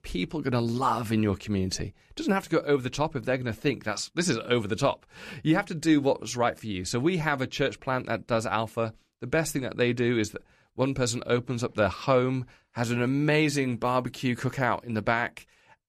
people going to love in your community? It doesn't have to go over the top if they're going to think that's, this is over the top. You have to do what's right for you. So, we have a church plant that does alpha. The best thing that they do is that one person opens up their home, has an amazing barbecue cookout in the back,